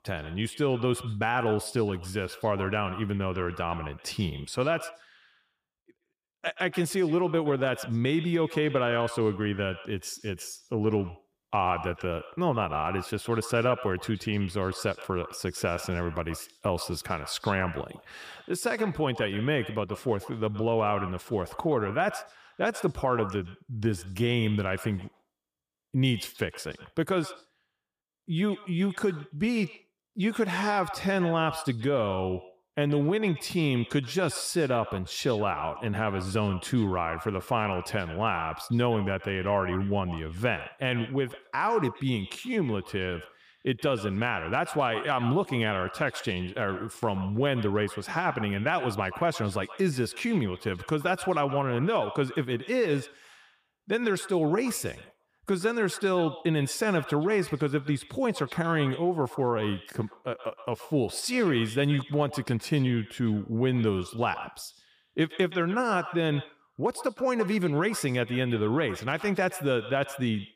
10, and you still, those battles still exist farther down, even though they're a dominant team. So that's, I, I can see a little bit where that's maybe okay, but I also agree that it's, it's a little, Odd that the no, not odd. It's just sort of set up where two teams are set for success, and everybody else is kind of scrambling. The second point that you make about the fourth, the blowout in the fourth quarter—that's that's that's the part of the this game that I think needs fixing because you you could be you could have ten laps to go. And the winning team could just sit up and chill out and have a zone two ride for the final 10 laps, knowing that they had already won the event. And without it being cumulative, it doesn't matter. That's why I'm looking at our text change from when the race was happening. And that was my question I was like, is this cumulative? Because that's what I wanted to know. Because if it is, then they're still racing. Because then there's still an incentive to race. Because if these points are carrying over for a, a a full series, then you want to continue to win those laps. If if they're not, then what's the point of even racing at the end of the race? And I think that's the that's the